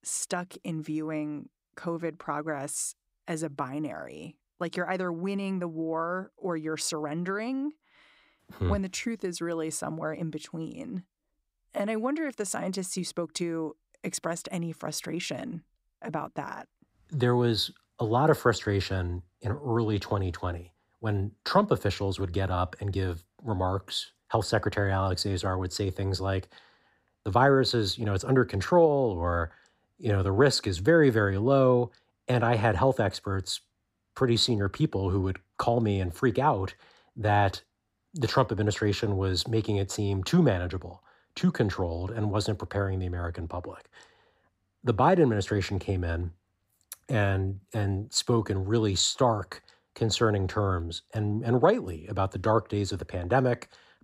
stuck in viewing COVID progress as a binary. Like you're either winning the war or you're surrendering hmm. when the truth is really somewhere in between. And I wonder if the scientists you spoke to expressed any frustration about that. There was a lot of frustration in early 2020 when Trump officials would get up and give remarks. Health Secretary Alex Azar would say things like, the virus is, you know, it's under control or, you know, the risk is very, very low. And I had health experts, pretty senior people who would call me and freak out that the Trump administration was making it seem too manageable, too controlled, and wasn't preparing the American public. The Biden administration came in. And and spoke in really stark, concerning terms and, and rightly about the dark days of the pandemic,